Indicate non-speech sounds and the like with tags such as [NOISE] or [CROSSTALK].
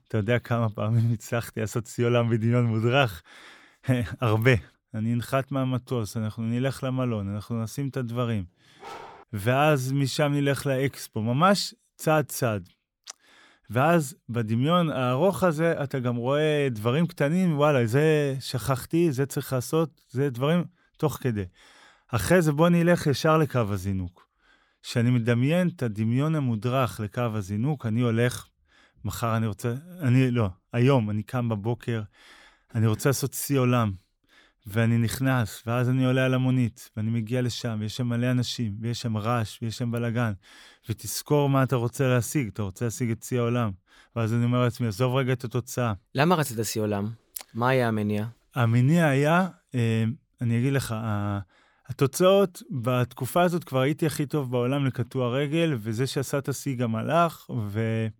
אתה יודע כמה פעמים הצלחתי לעשות שיא עולם בדמיון מודרך? [LAUGHS] הרבה. אני אנחת מהמטוס, אנחנו נלך למלון, אנחנו נשים את הדברים, ואז משם נלך לאקספו, ממש צעד צעד. ואז בדמיון הארוך הזה, אתה גם רואה דברים קטנים, וואלה, זה שכחתי, זה צריך לעשות, זה דברים תוך כדי. אחרי זה בוא נלך ישר לקו הזינוק. כשאני מדמיין את הדמיון המודרך לקו הזינוק, אני הולך, מחר אני רוצה, אני לא, היום, אני קם בבוקר, אני רוצה לעשות שיא עולם. ואני נכנס, ואז אני עולה על המונית, ואני מגיע לשם, ויש שם מלא אנשים, ויש שם רעש, ויש שם בלאגן. ותזכור מה אתה רוצה להשיג, אתה רוצה להשיג את שיא העולם. ואז אני אומר לעצמי, עזוב רגע את התוצאה. למה רצית לשיא עולם? מה היה המניע? המניע היה, אני אגיד לך, התוצאות, בתקופה הזאת כבר הייתי הכי טוב בעולם לקטוע רגל, וזה שעשה את שיא גם הלך,